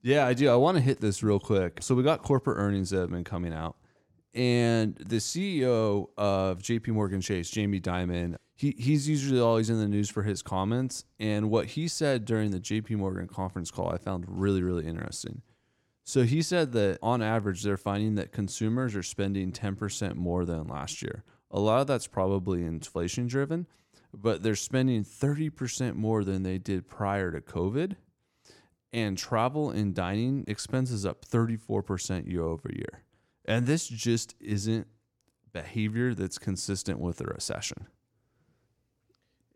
yeah i do i want to hit this real quick so we got corporate earnings that have been coming out and the ceo of jp morgan chase jamie Dimon, he, he's usually always in the news for his comments. And what he said during the JP Morgan conference call, I found really, really interesting. So he said that on average, they're finding that consumers are spending 10% more than last year. A lot of that's probably inflation driven, but they're spending 30% more than they did prior to COVID. And travel and dining expenses up 34% year over year. And this just isn't behavior that's consistent with the recession.